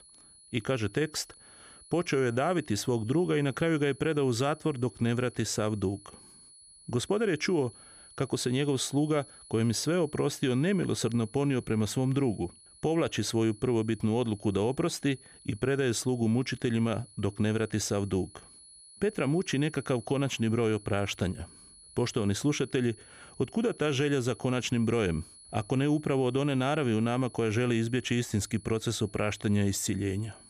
I kaže tekst, počeo je daviti svog druga i na kraju ga je predao u zatvor dok ne vrati sav dug. Gospodar je čuo, kako se njegov sluga, kojem je sve oprostio, nemilosrdno ponio prema svom drugu. Povlači svoju prvobitnu odluku da oprosti i predaje slugu mučiteljima dok ne vrati sav dug. Petra muči nekakav konačni broj opraštanja. Poštovani slušatelji, otkuda ta želja za konačnim brojem, ako ne upravo od one naravi u nama koja želi izbjeći istinski proces opraštanja i isciljenja?